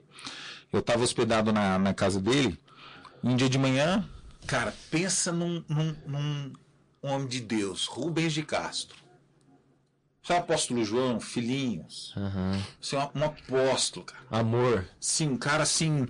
eu estava hospedado na, na casa dele. E um dia de manhã. Cara, pensa num, num, num homem de Deus, Rubens de Castro. Você apóstolo João, filhinhos. Você uhum. é assim, um apóstolo, cara. Amor. Sim, cara assim.